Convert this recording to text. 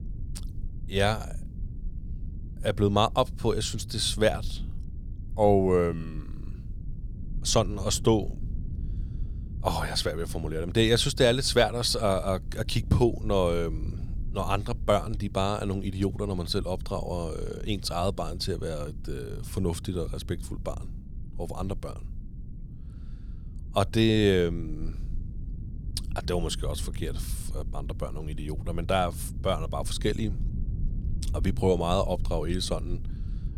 ja. jeg er blevet meget op på. Jeg synes, det er svært. Og øh, sådan at stå. Åh, oh, jeg er svært ved at formulere det. Men det. jeg synes, det er lidt svært at, at, at kigge på, når, øh, når andre børn, de bare er nogle idioter, når man selv opdrager øh, ens eget barn til at være et øh, fornuftigt og respektfuldt barn over for andre børn. Og det... Øh, at det var måske også forkert, at andre børn er nogle idioter, men der er børn, er bare forskellige. Og vi prøver meget at opdrage Eddie sådan,